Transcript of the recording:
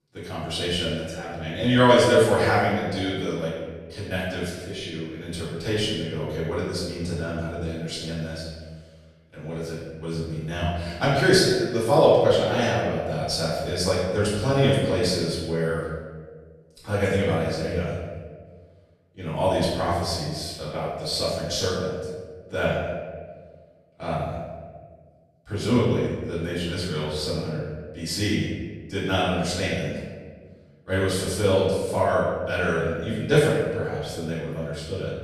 the conversation that's happening and you're always therefore having to do the like connective tissue and in interpretation to go okay what did this mean to them how did they understand this and what does it what does it mean now i'm curious the follow-up question i have about that seth is like there's plenty of places where like i think about isaiah you know all these prophecies about the suffering servant that uh, presumably the nation of Israel seven hundred B.C. did not understand. Right, it was fulfilled far better and even different, perhaps, than they would have understood it.